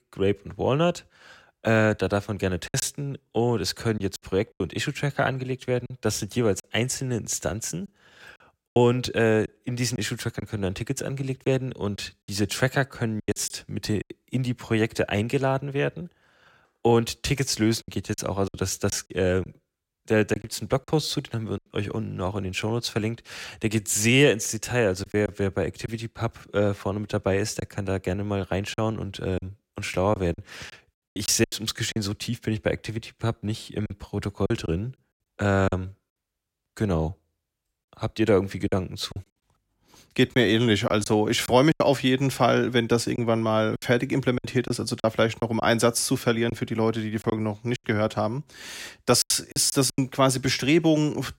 Grape und Walnut. Äh, da darf man gerne testen und oh, es können jetzt Projekte und Issue-Tracker angelegt werden. Das sind jeweils einzelne Instanzen und äh, in diesen Issue-Trackern können dann Tickets angelegt werden und diese Tracker können jetzt mit die, in die Projekte eingeladen werden. Und Tickets lösen geht jetzt auch. Also, das, das, äh, da, da gibt es einen Blogpost zu, den haben wir euch unten auch in den Show Notes verlinkt. Der geht sehr ins Detail. Also, wer, wer bei ActivityPub äh, vorne mit dabei ist, der kann da gerne mal reinschauen und, äh, und schlauer werden ich selbst muss Geschehen so tief bin ich bei activitypub nicht im protokoll drin. Ähm, genau, habt ihr da irgendwie gedanken zu? Geht mir ähnlich. Also, ich freue mich auf jeden Fall, wenn das irgendwann mal fertig implementiert ist. Also, da vielleicht noch um einen Satz zu verlieren für die Leute, die die Folge noch nicht gehört haben. Das ist, das sind quasi Bestrebungen,